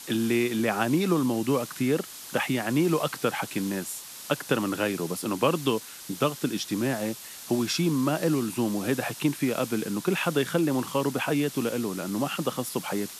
اللي اللي عاني الموضوع كثير رح يعني له اكثر حكي الناس أكتر من غيره بس إنه برضه الضغط الاجتماعي هو شيء ما إله لزوم وهيدا حكين فيه قبل إنه كل حدا يخلي منخاره بحياته لإله لأنه ما حدا خصه بحياة